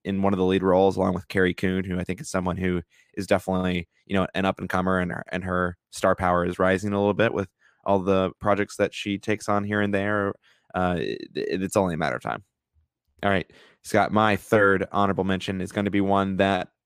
in one of the lead roles, along with Carrie Coon, who I think is someone who is definitely you know an up and comer, and and her star power is rising a little bit with all the projects that she takes on here and there. Uh, it, it's only a matter of time all right scott my third honorable mention is going to be one that